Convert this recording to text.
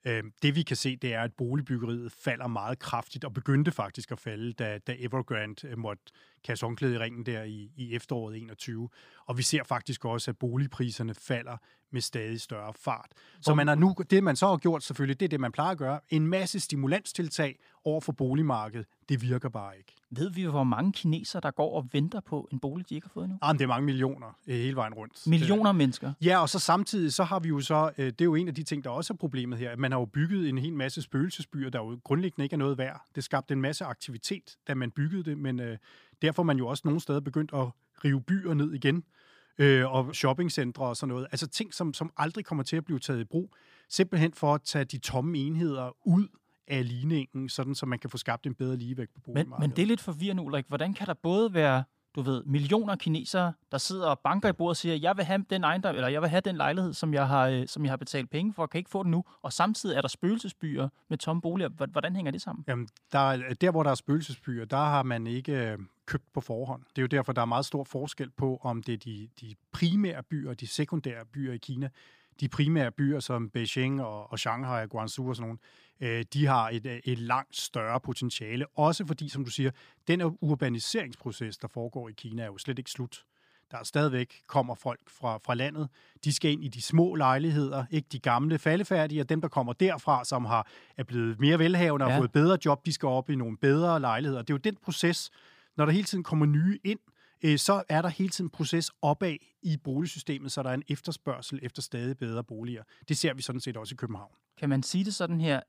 Det, vi kan se, det er, at boligbyggeriet falder meget kraftigt og begyndte faktisk at falde, da, da Evergrande måtte kaste omklæde i ringen der i efteråret 2021. Og vi ser faktisk også, at boligpriserne falder med stadig større fart. Så man har nu, det, man så har gjort selvfølgelig, det er det, man plejer at gøre. En masse stimulanstiltag over for boligmarkedet, det virker bare ikke. Ved vi, hvor mange kineser, der går og venter på en bolig, de ikke har fået endnu? Jamen, det er mange millioner hele vejen rundt. Millioner mennesker? Ja, og så samtidig, så har vi jo så, det er jo en af de ting, der også er problemet her, at man har jo bygget en hel masse spøgelsesbyer, der jo grundlæggende ikke er noget værd. Det skabte en masse aktivitet, da man byggede det, men derfor er man jo også nogle steder begyndt at rive byer ned igen og shoppingcentre og sådan noget. Altså ting, som, som, aldrig kommer til at blive taget i brug, simpelthen for at tage de tomme enheder ud af ligningen, sådan så man kan få skabt en bedre ligevægt på boligmarkedet. Men, men det er lidt forvirrende, Ulrik. Hvordan kan der både være, du ved, millioner kinesere, der sidder og banker i bordet og siger, jeg vil have den ejendom, eller jeg vil have den lejlighed, som jeg har, som jeg har betalt penge for, og kan ikke få den nu, og samtidig er der spøgelsesbyer med tomme boliger. Hvordan hænger det sammen? Jamen, der, der hvor der er spøgelsesbyer, der har man ikke, købt på forhånd. Det er jo derfor, der er meget stor forskel på, om det er de, de primære byer, de sekundære byer i Kina. De primære byer, som Beijing og, og Shanghai og Guangzhou og sådan noget, de har et, et langt større potentiale. Også fordi, som du siger, den urbaniseringsproces, der foregår i Kina, er jo slet ikke slut. Der er stadigvæk, kommer folk fra, fra landet, de skal ind i de små lejligheder, ikke de gamle faldefærdige. Og dem, der kommer derfra, som har, er blevet mere velhavende ja. og har fået bedre job, de skal op i nogle bedre lejligheder. Det er jo den proces, når der hele tiden kommer nye ind, så er der hele tiden proces opad i boligsystemet, så der er en efterspørgsel efter stadig bedre boliger. Det ser vi sådan set også i København. Kan man sige det sådan her,